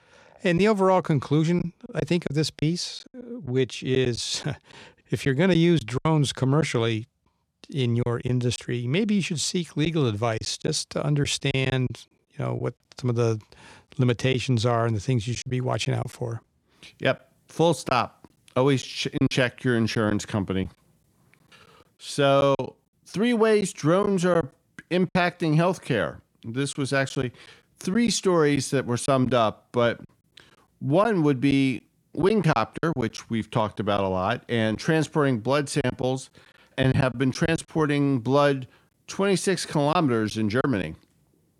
And the overall conclusion I think of this piece, which is, if you're going to use drones commercially in your industry, maybe you should seek legal advice just to understand you know what some of the limitations are and the things you should be watching out for. Yep. Full stop. Always check your insurance company. So, three ways drones are impacting healthcare. This was actually three stories that were summed up, but one would be Wingcopter, which we've talked about a lot, and transporting blood samples and have been transporting blood 26 kilometers in Germany.